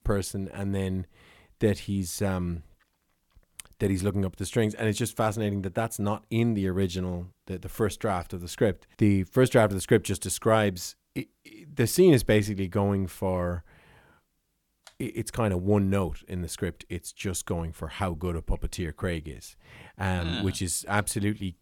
person and then that he's um, that he's looking up the strings and it's just fascinating that that's not in the original the, the first draft of the script the first draft of the script just describes it, it, the scene is basically going for it, it's kind of one note in the script it's just going for how good a puppeteer craig is um, and yeah. which is absolutely